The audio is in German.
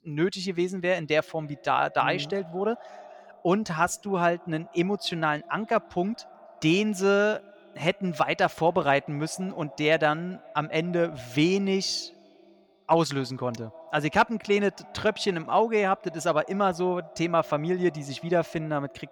nötig gewesen wäre in der Form, wie da dargestellt mhm. wurde. Und hast du halt einen emotionalen Ankerpunkt, den sie hätten weiter vorbereiten müssen und der dann am Ende wenig auslösen konnte. Also ich habe ein kleines Tröpfchen im Auge gehabt, das ist aber immer so Thema Familie, die sich wiederfinden, damit